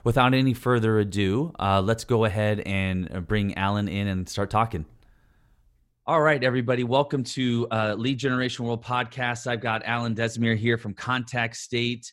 without any further ado uh, let's go ahead and bring alan in and start talking all right, everybody. Welcome to uh, Lead Generation World Podcast. I've got Alan Desmere here from Contact State